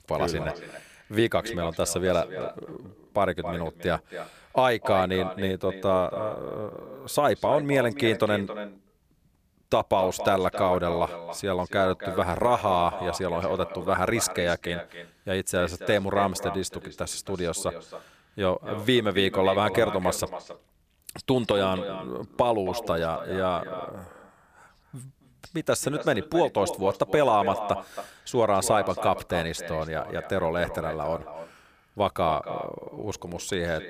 Kyllä. sinne viikaksi. Meillä on tässä vielä parikymmentä minuuttia aikaa, niin, niin tota, Saipa on mielenkiintoinen tapaus tällä kaudella. Siellä on käytetty vähän rahaa ja siellä on otettu vähän riskejäkin. Ja itse asiassa Teemu Ramsted istuikin tässä studiossa jo viime viikolla vähän kertomassa tuntojaan paluusta. Ja, ja mitä se nyt meni? Puolitoista vuotta pelaamatta suoraan Saipan kapteenistoon ja, ja Tero Lehterällä on Vakaa uskomus siihen,